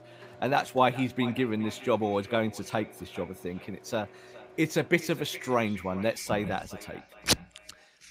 And that's why he's been given this job or is going to take this job, I think. And it's a, it's a bit of a strange one. Let's say that as a take.